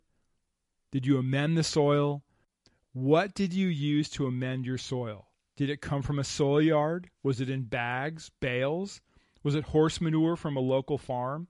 Did you amend the soil? What did you use to amend your soil? Did it come from a soil yard? Was it in bags, bales? Was it horse manure from a local farm?